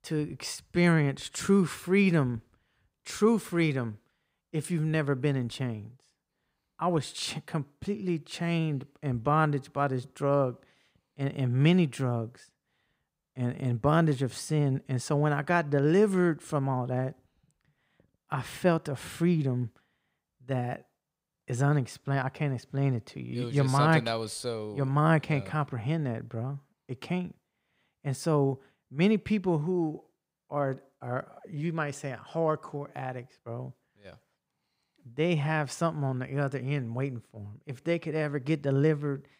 to experience true freedom, true freedom, if you've never been in chains. I was ch- completely chained and bondage by this drug and, and many drugs and, and bondage of sin. And so when I got delivered from all that, I felt a freedom that is unexplained. I can't explain it to you. It was your, mind, that was so, your mind can't uh, comprehend that, bro. It can't, and so many people who are are you might say hardcore addicts, bro, yeah, they have something on the other end waiting for them if they could ever get delivered